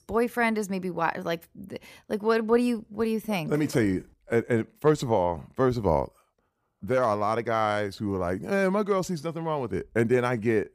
boyfriend is maybe like like what what do you what do you think? Let me tell you. And, and first of all, first of all, there are a lot of guys who are like, eh, hey, my girl sees nothing wrong with it." And then I get